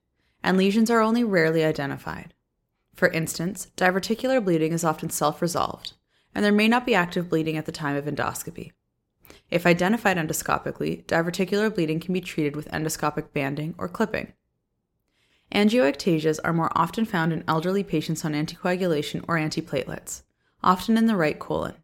and lesions are only rarely identified. For instance, diverticular bleeding is often self resolved, and there may not be active bleeding at the time of endoscopy. If identified endoscopically, diverticular bleeding can be treated with endoscopic banding or clipping. Angioectasias are more often found in elderly patients on anticoagulation or antiplatelets, often in the right colon.